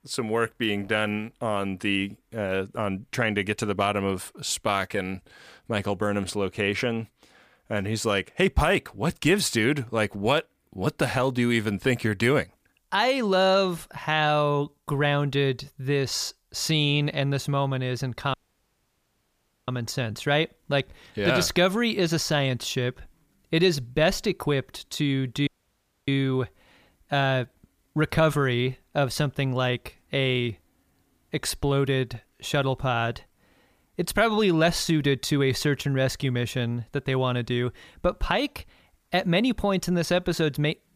some work being done on the uh, on trying to get to the bottom of Spock and Michael Burnham's location and he's like hey Pike what gives dude like what what the hell do you even think you're doing I love how grounded this scene and this moment is in common sense right like yeah. the discovery is a science ship it is best equipped to do uh, recovery of something like a Exploded shuttle pod. It's probably less suited to a search and rescue mission that they want to do. But Pike, at many points in this episode,